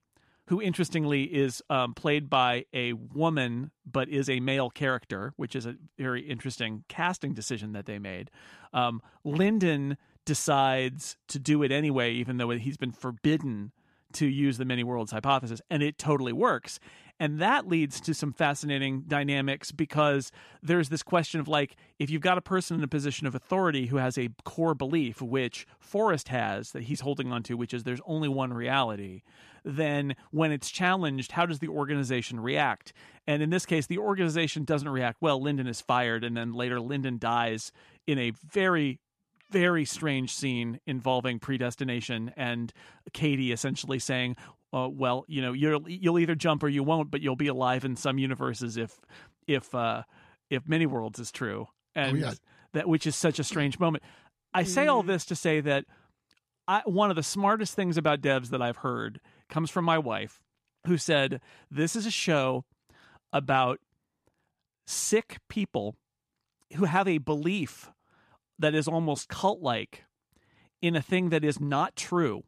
who interestingly is um, played by a woman, but is a male character, which is a very interesting casting decision that they made. Um, Linden Decides to do it anyway, even though he's been forbidden to use the many worlds hypothesis, and it totally works. And that leads to some fascinating dynamics because there's this question of like, if you've got a person in a position of authority who has a core belief, which Forrest has that he's holding onto, which is there's only one reality, then when it's challenged, how does the organization react? And in this case, the organization doesn't react well. Lyndon is fired, and then later Lyndon dies in a very very strange scene involving predestination and Katie essentially saying uh, well you know you'll you'll either jump or you won't but you'll be alive in some universes if if uh if many worlds is true and oh, yeah. that which is such a strange moment i say all this to say that i one of the smartest things about devs that i've heard comes from my wife who said this is a show about sick people who have a belief that is almost cult-like in a thing that is not true